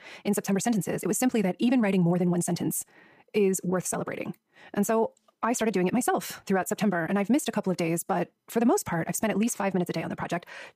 in September sentences, it was simply that even writing more than one sentence is worth celebrating. And so, I started doing it myself throughout September, and I've missed a couple of days, but for the most part, I've spent at least five minutes a day on the project